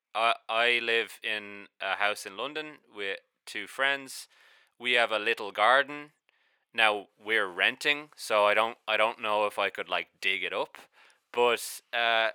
I I live in a house in London with two friends. We have a little garden. Now we're renting, so I don't I don't know if I could like dig it up. But uh,